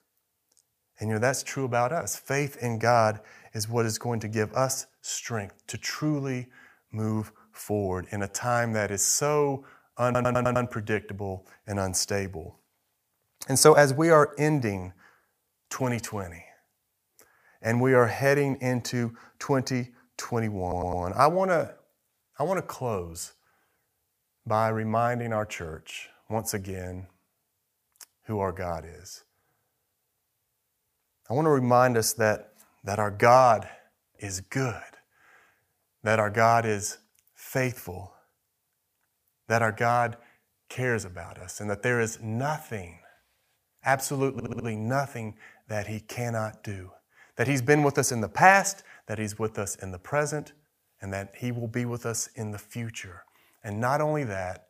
And you know that's true about us. Faith in God is what is going to give us strength to truly move forward in a time that is so unpredictable and unstable. And so as we are ending 2020 and we are heading into 2021, I want to I want to close by reminding our church once again who our God is. I want to remind us that, that our God is good, that our God is faithful, that our God cares about us, and that there is nothing, absolutely nothing, that He cannot do. That He's been with us in the past, that He's with us in the present, and that He will be with us in the future. And not only that,